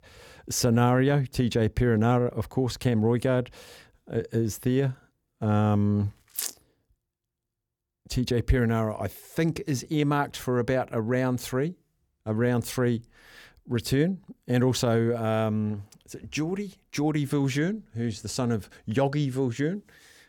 scenario. TJ Perinara, of course, Cam Roygaard uh, is there. Um, TJ Perinara, I think, is earmarked for about a round three. A round three return. And also, um, is it Geordie? Geordie Viljeune, who's the son of Yogi Viljean. Um,